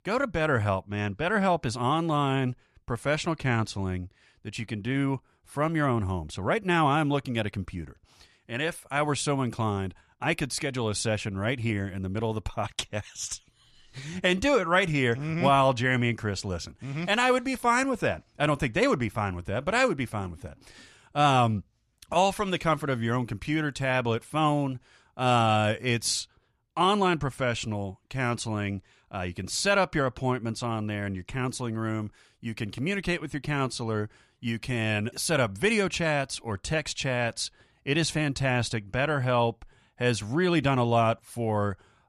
Go to BetterHelp, man. BetterHelp is online professional counseling that you can do from your own home. So right now, I'm looking at a computer. And if I were so inclined, I could schedule a session right here in the middle of the podcast and do it right here mm-hmm. while Jeremy and Chris listen. Mm-hmm. And I would be fine with that. I don't think they would be fine with that, but I would be fine with that. Um, all from the comfort of your own computer, tablet, phone. Uh, it's online professional counseling. Uh, you can set up your appointments on there in your counseling room. You can communicate with your counselor. You can set up video chats or text chats. It is fantastic. BetterHelp has really done a lot for